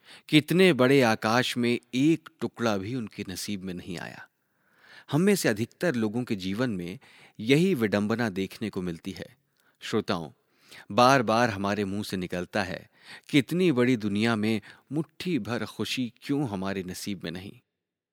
कितने बड़े आकाश में एक टुकड़ा भी उनके नसीब में नहीं आया हम में से अधिकतर लोगों के जीवन में यही विडंबना देखने को मिलती है श्रोताओं बार बार हमारे मुंह से निकलता है कितनी बड़ी दुनिया में मुट्ठी भर खुशी क्यों हमारे नसीब में नहीं